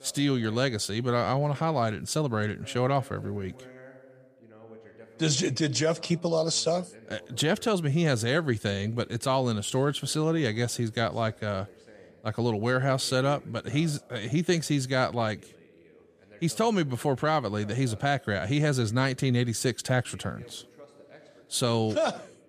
steal your legacy, but I, I want to highlight it and celebrate it and show it off every week. Does did Jeff keep a lot of stuff? Uh, Jeff tells me he has everything, but it's all in a storage facility. I guess he's got like a like a little warehouse set up, but he's he thinks he's got like He's told me before privately that he's a pack rat. He has his 1986 tax returns. So,